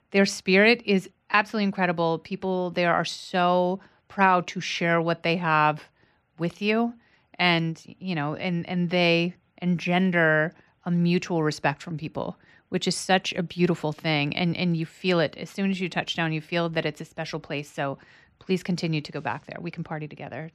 their spirit is absolutely incredible. People there are so proud to share what they have with you. And you know, and, and they engender a mutual respect from people, which is such a beautiful thing. And and you feel it as soon as you touch down, you feel that it's a special place. So please continue to go back there. We can party together.